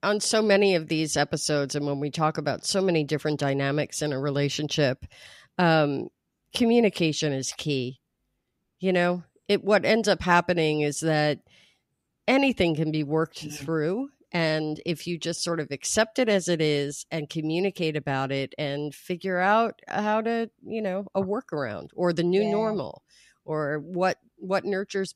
on so many of these episodes, and when we talk about so many different dynamics in a relationship, um, communication is key. You know, it what ends up happening is that anything can be worked mm-hmm. through. And if you just sort of accept it as it is and communicate about it and figure out how to, you know, a workaround or the new yeah. normal or what, what nurtures